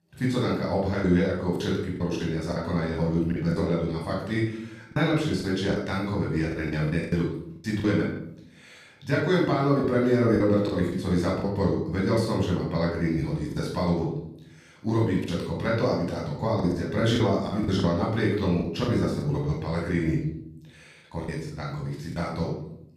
Ficodanka obhajuje ako všetky porušenia zákona jeho ľuďmi bez ohľadu na fakty, najlepšie svedčia Dankové vyjadrenia v nedeľu. Citujeme. Ďakujem pánovi premiérovi Robertovi Ficovi za podporu. Vedel som, že ma Pellegrini hodí cez palubu. Urobím všetko preto, aby táto koalícia prežila a vydržala napriek tomu, čo mi zase urobil Pellegrini. Koniec Dankových citátov.